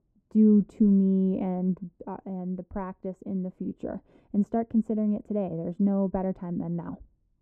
do to me and uh, and the practice in the future? And start considering it today. There's no better time than now.